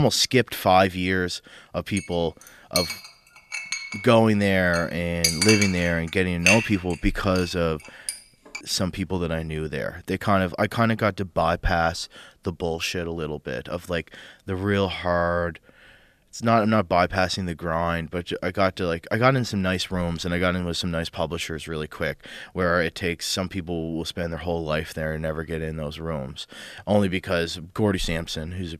skipped 5 years of people of going there and living there and getting to know people because of some people that I knew there. They kind of I kind of got to bypass the bullshit a little bit of like the real hard. It's not I'm not bypassing the grind, but I got to like I got in some nice rooms and I got in with some nice publishers really quick. Where it takes some people will spend their whole life there and never get in those rooms, only because Gordy Sampson, who's a